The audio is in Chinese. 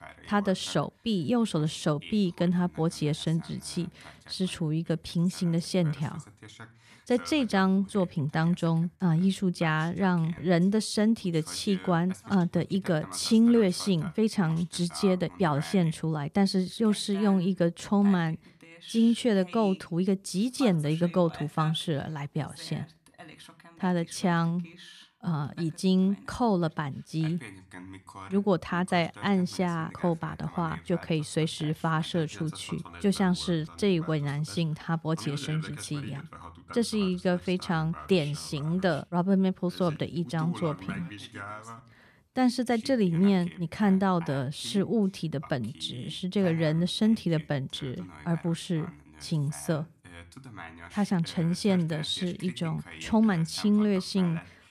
他的手臂右手的手臂跟他勃起的生殖器是处于一个平行的线条，在这张作品当中啊、呃，艺术家让人的身体的器官啊、呃、的一个侵略性非常直接的表现出来，但是又是用一个充满精确的构图，一个极简的一个构图方式来表现他的枪。呃，已经扣了扳机。如果他再按下扣把的话，就可以随时发射出去。就像是这一位男性他勃起的生殖器一样，这是一个非常典型的 Robert m a p l e s o r p 的一张作品。但是在这里面，你看到的是物体的本质，是这个人的身体的本质，而不是情色。他想呈现的是一种充满侵略性。